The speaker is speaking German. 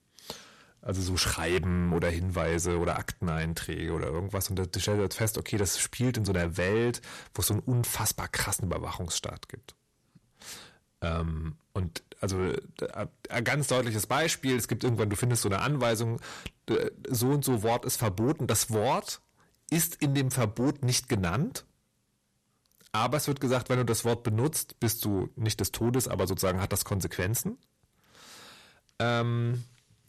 Also so Schreiben oder Hinweise oder Akteneinträge oder irgendwas. Und du stellst fest, okay, das spielt in so einer Welt, wo es so einen unfassbar krassen Überwachungsstaat gibt. Und, also, ein ganz deutliches Beispiel: Es gibt irgendwann, du findest so eine Anweisung, so und so Wort ist verboten. Das Wort ist in dem Verbot nicht genannt. Aber es wird gesagt, wenn du das Wort benutzt, bist du nicht des Todes, aber sozusagen hat das Konsequenzen.